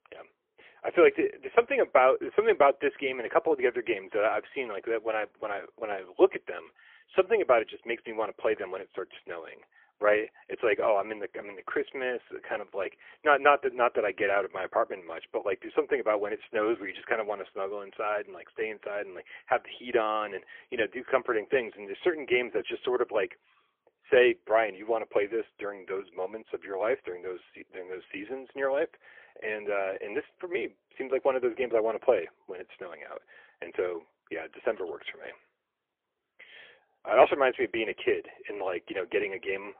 Yeah. I feel like there's the, something about something about this game and a couple of the other games that I've seen like that when I when I when I look at them, something about it just makes me want to play them when it starts snowing. Right, it's like oh, I'm in the I'm in the Christmas kind of like not not that not that I get out of my apartment much, but like there's something about when it snows where you just kind of want to snuggle inside and like stay inside and like have the heat on and you know do comforting things and there's certain games that just sort of like say Brian you want to play this during those moments of your life during those during those seasons in your life and uh, and this for me seems like one of those games I want to play when it's snowing out and so yeah December works for me. It also reminds me of being a kid and, like, you know, getting a game